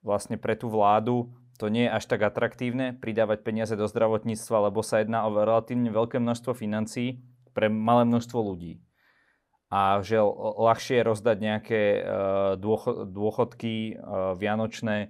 vlastne pre tú vládu to nie je až tak atraktívne pridávať peniaze do zdravotníctva, lebo sa jedná o relatívne veľké množstvo financí pre malé množstvo ľudí. A že l- l- ľahšie je rozdať nejaké uh, dôchodky uh, vianočné,